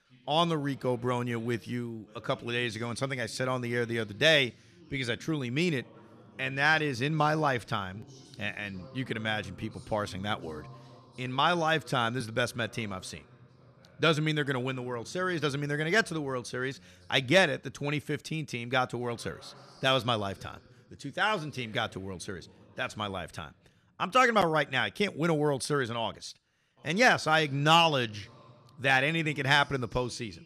on the Rico Bronya with you a couple of days ago, and something I said on the air the other day because I truly mean it. And that is in my lifetime, and you can imagine people parsing that word. In my lifetime, this is the best-met team I've seen. Doesn't mean they're going to win the World Series. Doesn't mean they're going to get to the World Series. I get it. The 2015 team got to World Series. That was my lifetime. The 2000 team got to World Series. That's my lifetime. I'm talking about right now. You can't win a World Series in August. And yes, I acknowledge that anything can happen in the postseason.